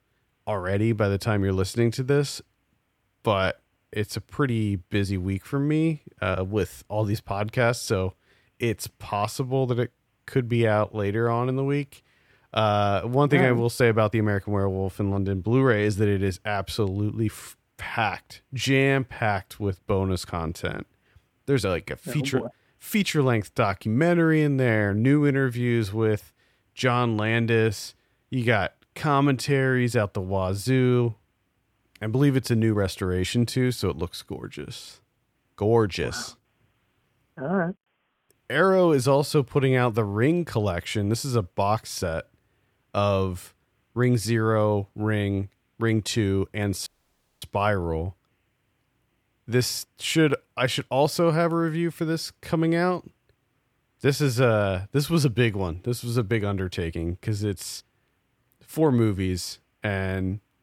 already by the time you're listening to this, but it's a pretty busy week for me uh, with all these podcasts, so it's possible that it could be out later on in the week. Uh, one thing I will say about the American Werewolf in London Blu-ray is that it is absolutely f- packed, jam-packed with bonus content. There's like a feature oh feature-length documentary in there, new interviews with John Landis. You got commentaries out the wazoo. I believe it's a new restoration too, so it looks gorgeous, gorgeous. Wow. All right. Arrow is also putting out the Ring Collection. This is a box set of Ring Zero, Ring, Ring Two, and Spiral. This should I should also have a review for this coming out. This is a this was a big one. This was a big undertaking because it's four movies and